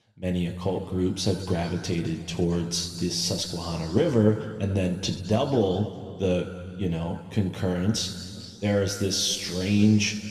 Many occult groups have gravitated towards the Susquehanna River. And then to double the, you know, concurrence, there is this strange